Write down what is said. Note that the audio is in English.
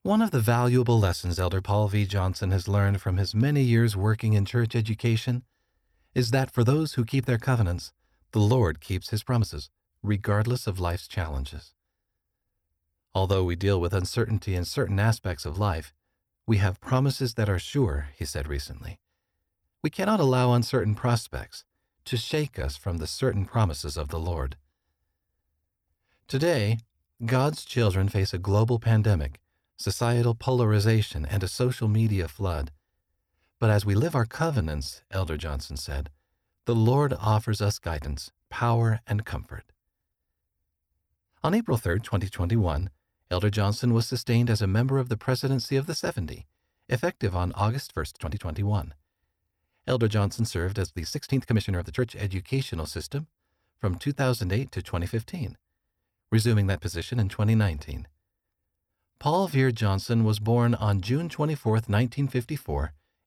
One of the valuable lessons Elder Paul V. Johnson has learned from his many years working in church education is that for those who keep their covenants, the Lord keeps his promises, regardless of life's challenges. Although we deal with uncertainty in certain aspects of life, we have promises that are sure, he said recently. We cannot allow uncertain prospects. To shake us from the certain promises of the Lord. Today, God's children face a global pandemic, societal polarization, and a social media flood. But as we live our covenants, Elder Johnson said, the Lord offers us guidance, power, and comfort. On April 3, 2021, Elder Johnson was sustained as a member of the Presidency of the Seventy, effective on August 1, 2021. Elder Johnson served as the 16th Commissioner of the Church Educational System from 2008 to 2015, resuming that position in 2019. Paul Veer Johnson was born on June 24, 1954,